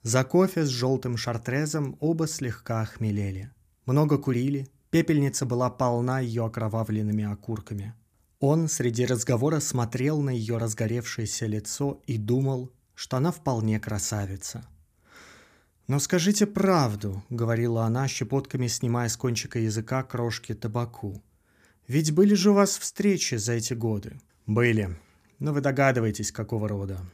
За кофе с желтым шартрезом оба слегка охмелели. Много курили, пепельница была полна ее окровавленными окурками. Он, среди разговора, смотрел на ее разгоревшееся лицо и думал, что она вполне красавица. Но скажите правду, говорила она, щепотками снимая с кончика языка крошки табаку, ведь были же у вас встречи за эти годы. Были. Ну, вы догадываетесь, какого рода